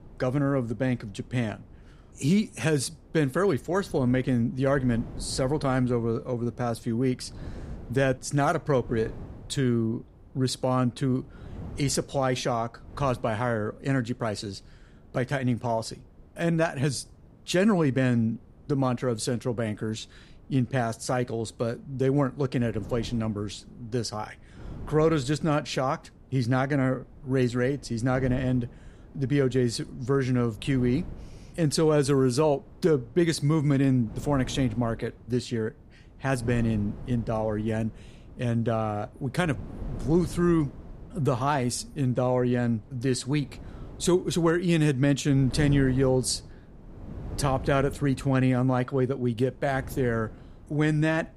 governor of the Bank of Japan he has been fairly forceful in making the argument several times over over the past few weeks that it's not appropriate to respond to a supply shock caused by higher energy prices by tightening policy and that has generally been the mantra of central bankers in past cycles but they weren't looking at inflation numbers this high Carota's just not shocked. He's not going to raise rates. He's not going to end the BOJ's version of QE, and so as a result, the biggest movement in the foreign exchange market this year has been in, in dollar yen, and uh, we kind of blew through the highs in dollar yen this week. So, so where Ian had mentioned ten-year yields topped out at three twenty, unlikely that we get back there when that